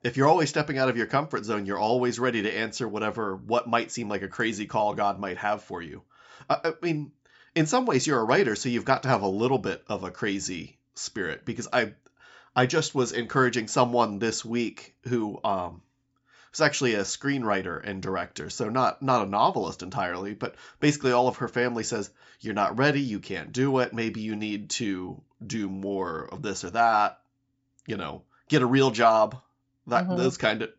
if you're always stepping out of your comfort zone, you're always ready to answer whatever what might seem like a crazy call God might have for you. I mean, in some ways, you're a writer, so you've got to have a little bit of a crazy spirit. Because I, I just was encouraging someone this week who um, was actually a screenwriter and director, so not not a novelist entirely, but basically all of her family says you're not ready, you can't do it. Maybe you need to do more of this or that. You know, get a real job. That mm-hmm. those kind